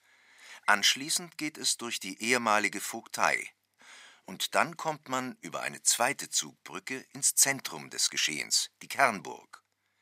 Anschließend geht es durch die ehemalige Vogtei. Und dann kommt man über eine zweite Zugbrücke ins Zentrum des Geschehens, die Kernburg.